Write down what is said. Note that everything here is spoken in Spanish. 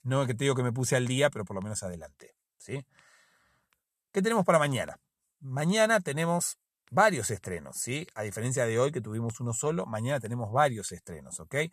no que te digo que me puse al día, pero por lo menos adelante, ¿sí? ¿Qué tenemos para mañana? Mañana tenemos varios estrenos, ¿sí? A diferencia de hoy que tuvimos uno solo, mañana tenemos varios estrenos, ¿ok?